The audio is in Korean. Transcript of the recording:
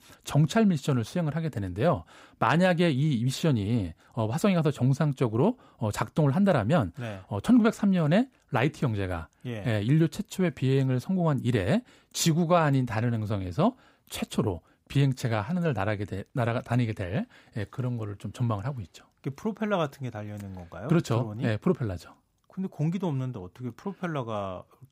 정찰 미션을 수행을 하게 되는데요. 만약에 이 미션이 어, 화성에 가서 정상적으로 어, 작동을 한다면 라 네. 어, 1903년에 라이트 형제가 예. 예, 인류 최초의 비행을 성공한 이래 지구가 아닌 다른 행성에서 최초로 비행체가 하늘을 날아가다니게 될 예, 그런 거를 좀 전망을 하고 있죠. 프로펠러 같은 게 달려있는 건가요? 그렇죠. 예, 프로펠러죠. 근데 공기도 없는데 어떻게 프로펠러가